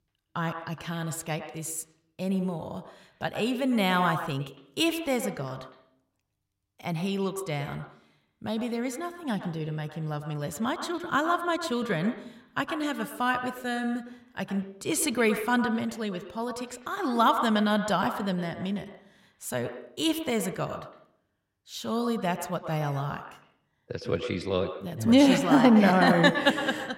i i can't escape this anymore but even now i think if there's a god and he looks down maybe there is nothing i can do to make him love me less my children i love my children i can have a fight with them I can disagree fundamentally with politics. I love them and I'd die for them that minute. So if there's a God, surely that's what they are like. That's what she's like. That's what yeah, she's like. I, know. oh.